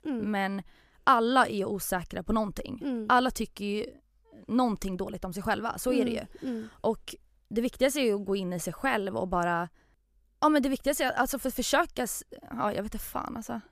Men alla är osäkra på någonting. Mm. Alla tycker ju någonting dåligt om sig själva. Så mm. är det ju. Mm. Och Det viktigaste är ju att gå in i sig själv och bara Ja men det viktigaste är att, alltså för att försöka, ja, jag vet fan alltså, mm.